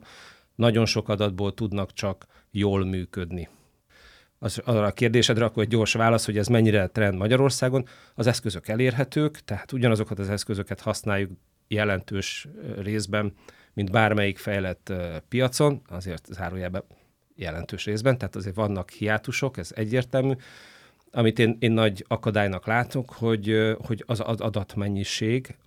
nagyon sok adatból tudnak csak jól működni az, a kérdésedre, akkor egy gyors válasz, hogy ez mennyire trend Magyarországon. Az eszközök elérhetők, tehát ugyanazokat az eszközöket használjuk jelentős részben, mint bármelyik fejlett piacon, azért zárójelben jelentős részben, tehát azért vannak hiátusok, ez egyértelmű. Amit én, én, nagy akadálynak látok, hogy, hogy az adatmennyiség,